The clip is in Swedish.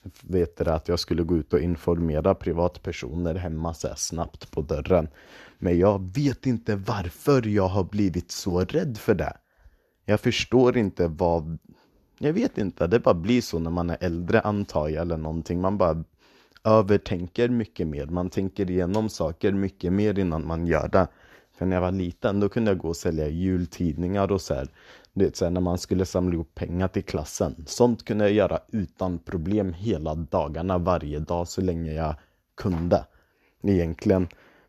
vetade att jag skulle gå ut och informera privatpersoner hemma så här snabbt på dörren Men jag vet inte varför jag har blivit så rädd för det Jag förstår inte vad... Jag vet inte, det bara blir så när man är äldre antar jag eller någonting Man bara övertänker mycket mer, man tänker igenom saker mycket mer innan man gör det För när jag var liten då kunde jag gå och sälja jultidningar och så här vill säga när man skulle samla ihop pengar till klassen Sånt kunde jag göra utan problem hela dagarna, varje dag så länge jag kunde Egentligen